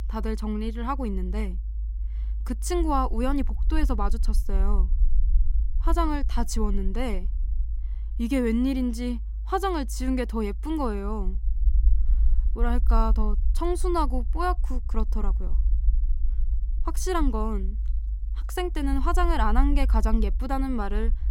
다들 정리를 하고 있는데 그 친구와 우연히 복도에서 마주쳤어요. 화장을 다 지웠는데, 이게 웬일인지 화장을 지운 게더 예쁜 거예요. 뭐랄까, 더 청순하고 뽀얗고 그렇더라고요. 확실한 건, 학생 때는 화장을 안한게 가장 예쁘다는 말을